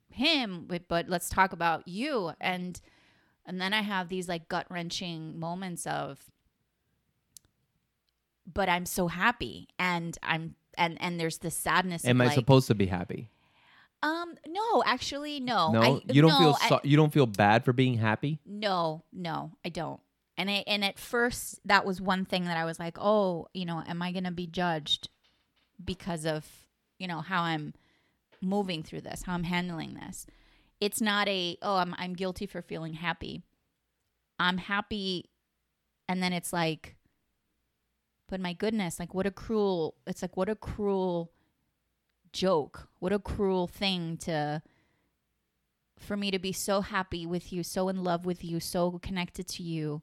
Him, but let's talk about you and and then I have these like gut wrenching moments of. But I'm so happy, and I'm and and there's the sadness. Am of, I like, supposed to be happy? Um, no, actually, no. No, I, you don't no, feel so- I, you don't feel bad for being happy. No, no, I don't. And I and at first that was one thing that I was like, oh, you know, am I gonna be judged because of you know how I'm. Moving through this, how I'm handling this. It's not a, oh, I'm, I'm guilty for feeling happy. I'm happy. And then it's like, but my goodness, like, what a cruel, it's like, what a cruel joke. What a cruel thing to, for me to be so happy with you, so in love with you, so connected to you.